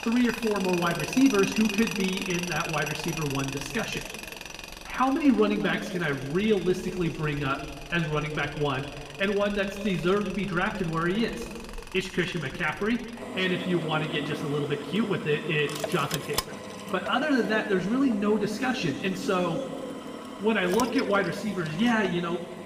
three or four more wide receivers who could be in that wide receiver one discussion. How many running backs can I realistically bring up as running back one and one that's deserved to be drafted where he is? It's Christian McCaffrey. And if you want to get just a little bit cute with it, it's Jonathan Taylor. But other than that, there's really no discussion. And so when I look at wide receivers, yeah, you know,